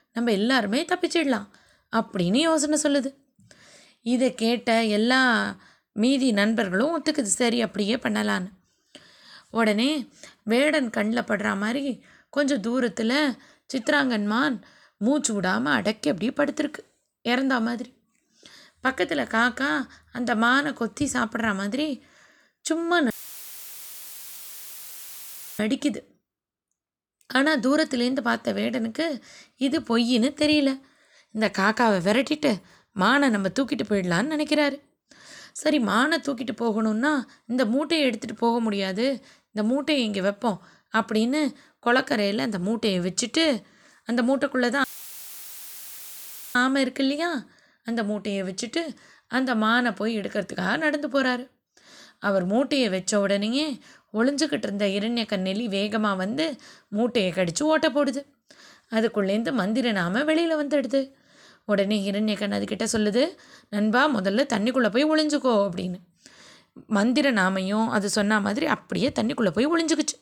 நம்ம எல்லாருமே தப்பிச்சிடலாம் அப்படின்னு யோசனை சொல்லுது இதை கேட்ட எல்லா மீதி நண்பர்களும் ஒத்துக்குது சரி அப்படியே பண்ணலான்னு உடனே வேடன் கண்ணில் படுற மாதிரி கொஞ்சம் தூரத்தில் சித்ராங்கன்மான் மூச்சு விடாமல் அடக்கி அப்படியே படுத்துருக்கு இறந்த மாதிரி பக்கத்தில் காக்கா அந்த மானை கொத்தி சாப்பிட்ற மாதிரி சும்மா நடிக்குது ஆனால் தூரத்துலேருந்து பார்த்த வேடனுக்கு இது பொய்யின்னு தெரியல இந்த காக்காவை விரட்டிட்டு மானை நம்ம தூக்கிட்டு போயிடலான்னு நினைக்கிறாரு சரி மானை தூக்கிட்டு போகணுன்னா இந்த மூட்டையை எடுத்துகிட்டு போக முடியாது இந்த மூட்டையை இங்கே வைப்போம் அப்படின்னு கொளக்கரையில் அந்த மூட்டையை வச்சுட்டு அந்த மூட்டைக்குள்ளே தான் ஆமை இருக்கு இல்லையா அந்த மூட்டையை வச்சுட்டு அந்த மானை போய் எடுக்கிறதுக்காக நடந்து போகிறாரு அவர் மூட்டையை வச்ச உடனேயே ஒளிஞ்சுக்கிட்டு இருந்த நெலி வேகமாக வந்து மூட்டையை கடிச்சு ஓட்ட போடுது அதுக்குள்ளேருந்து மந்திர நாம வெளியில் வந்துடுது உடனே இரண்யக்கன் அதுக்கிட்ட சொல்லுது நண்பா முதல்ல தண்ணிக்குள்ளே போய் ஒளிஞ்சிக்கோ அப்படின்னு மந்திர நாமையும் அது சொன்ன மாதிரி அப்படியே தண்ணிக்குள்ளே போய் ஒளிஞ்சுக்குச்சு